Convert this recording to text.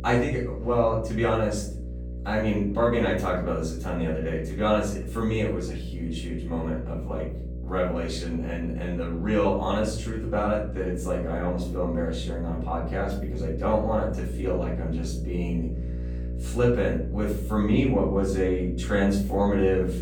I think, well, to be honest, I mean, Barbie and I talked about this a ton the other day. To be honest, for me, it was a huge, huge moment of like revelation and, and the real honest truth about it that it's like I almost feel embarrassed sharing on a podcast because I don't want it to feel like I'm just being flippant with for me what was a transformative,